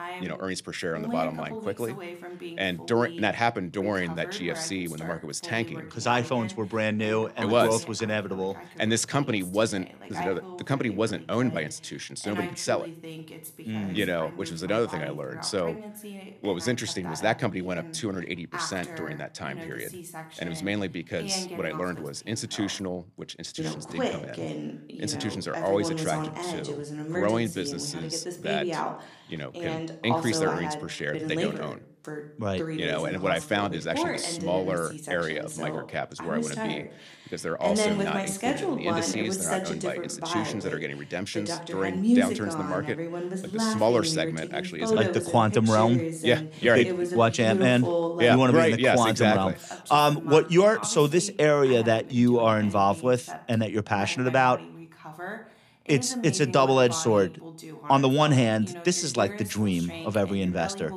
you know earnings per share on the bottom line quickly and during and that happened during that GFC when the market was tanking because iPhones were brand new and it the was. growth was inevitable and this company wasn't there's another the company wasn't owned by institutions so nobody could sell it mm. you know which was another thing I learned so what was interesting was that company went up two hundred and eighty percent during that time period and it was mainly because what I learned was institutional which institutions did come in institutions are always attracted to growing businesses that you know, can increase their earnings per share that they don't own. Right. You know, and what I found is actually the smaller area of MicroCap is where I want to be because they're also not included in the indices. They're not owned by institutions that are getting redemptions during downturns in the market. Like the smaller segment actually isn't like the quantum realm. Yeah. You're they, right. Watch Ant Man. Yeah. You want to be right. in the quantum yes, exactly. realm. Um, what you are, so this area that you are involved with and that you're passionate about, it's it's a double edged sword. On the one hand, this is like the dream of every investor